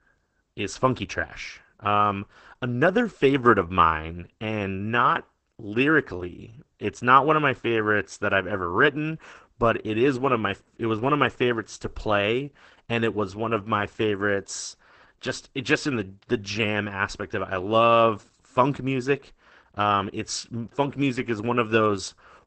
is funky trash um another favorite of mine and not lyrically it's not one of my favorites that i've ever written but it is one of my it was one of my favorites to play and it was one of my favorites just it just in the the jam aspect of it i love funk music. Um, it's funk music is one of those,